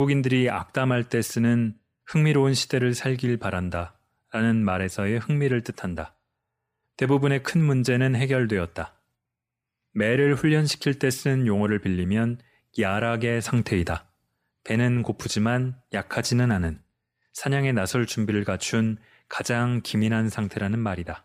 악담할 때 쓰는 흥미로운 시대를 살길 바란다. 라는 말에서의 흥미를 뜻한다. 대부분의 큰 문제는 해결되었다. 매를 훈련시킬 때 쓰는 용어를 빌리면, 야락의 상태이다. 배는 고프지만 약하지는 않은, 사냥에 나설 준비를 갖춘 가장 기민한 상태라는 말이다.